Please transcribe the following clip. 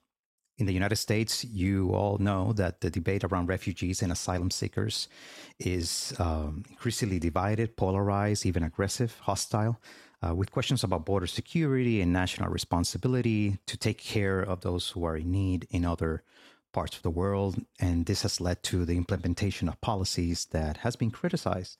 In the United States, you all know that the debate around refugees and asylum seekers is um, increasingly divided, polarized, even aggressive, hostile, uh, with questions about border security and national responsibility to take care of those who are in need in other parts of the world. And this has led to the implementation of policies that has been